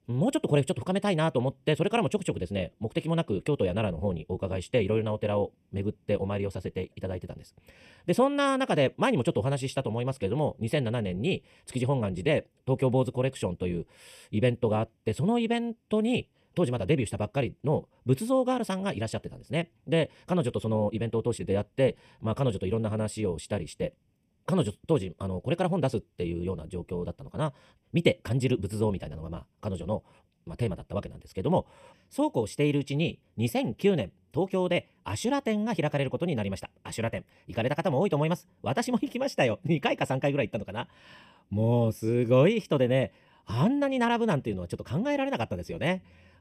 もうちょっとこれちょっと深めたいなと思ってそれからもちょくちょくですね目的もなく京都や奈良の方にお伺いしていろいろなお寺を巡ってお参りをさせていただいてたんです。でそんな中で前にもちょっとお話ししたと思いますけれども2007年に築地本願寺で「東京坊主コレクション」というイベントがあってそのイベントに当時まだデビューしたばっかりの仏像ガールさんんがいらっっしゃってたんですねで彼女とそのイベントを通して出会って、まあ、彼女といろんな話をしたりして彼女当時あのこれから本出すっていうような状況だったのかな。見て感じる仏像みたいなのがまあ彼女のまあテーマだったわけなんですけどもそうこうしているうちに2009年東京でアシュラ展が開かれることになりましたアシュラ展行かれた方も多いと思います私も行きましたよ2回か3回ぐらい行ったのかなもうすごい人でねあんなに並ぶなんていうのはちょっと考えられなかったですよね